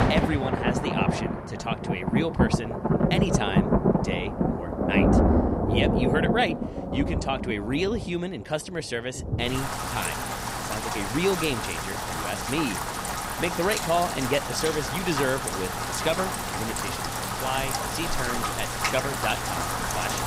Everyone has the option to talk to a real person anytime, day or night. Yep, you heard it right. You can talk to a real human in customer service anytime. Sounds like a real game changer, if you ask me. Make the right call and get the service you deserve with Discover. Limitations apply. See terms at discover.com/slash